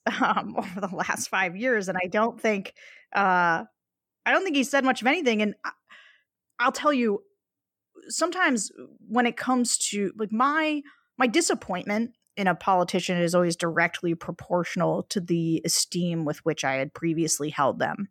um, over the last five years, and I don't think, uh, I don't think he said much of anything. And I'll tell you, sometimes when it comes to like my my disappointment in a politician is always directly proportional to the esteem with which I had previously held them